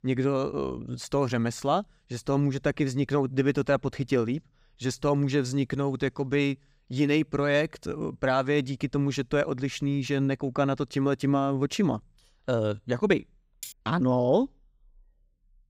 někdo z toho řemesla, že z toho může taky vzniknout, kdyby to teda podchytil líp, že z toho může vzniknout jakoby jiný projekt právě díky tomu, že to je odlišný, že nekouká na to tímhle těma očima. Uh, jakoby ano,